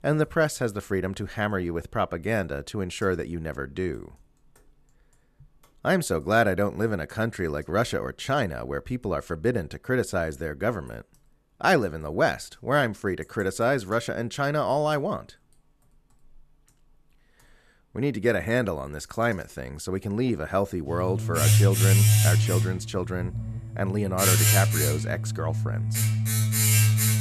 and the press has the freedom to hammer you with propaganda to ensure that you never do. I'm so glad I don't live in a country like Russia or China where people are forbidden to criticize their government. I live in the West where I'm free to criticize Russia and China all I want. We need to get a handle on this climate thing so we can leave a healthy world for our children, our children's children, and Leonardo DiCaprio's ex girlfriends.